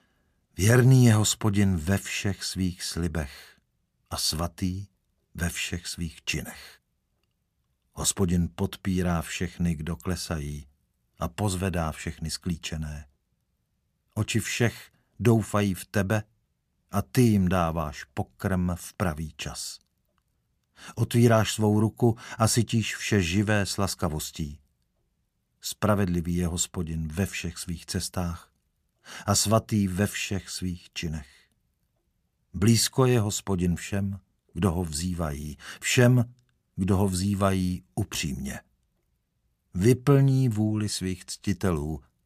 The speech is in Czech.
Věrný je Hospodin ve všech svých slibech a svatý ve všech svých činech. Hospodin podpírá všechny, kdo klesají, a pozvedá všechny sklíčené. Oči všech doufají v tebe a ty jim dáváš pokrm v pravý čas. Otvíráš svou ruku a sytíš vše živé s laskavostí. Spravedlivý je Hospodin ve všech svých cestách. A svatý ve všech svých činech. Blízko je Hospodin všem, kdo ho vzývají, všem, kdo ho vzývají upřímně. Vyplní vůli svých ctitelů,